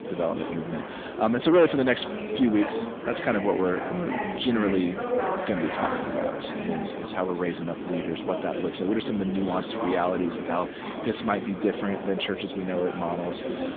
development movement, um, and so really for the next few weeks, that's kind of what we're we generally going to be talking about is is how we're raising up leaders, what that looks like, what are some of the nuanced realities of how this might be different than churches we know it models.